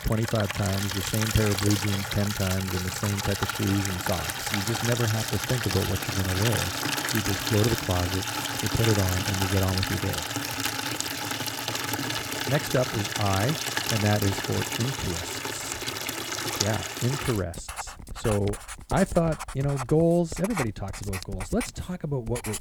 25 times, the same pair of blue jeans 10 times, and the same type of shoes and socks. You just never have to think about what you're going to wear. You just go to the closet, you put it on, and you get on with your day. Next up is I, and that is for interests. Yeah, interests. So I thought, you know, goals, everybody talks about goals. Let's talk about what